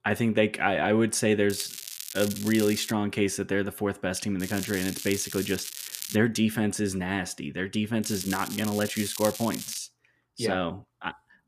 I think they I, I would say there's a really strong case that they're the fourth best team in the country, and it's basically just their defense is nasty, their defense is not going to let you score points. Yeah. So I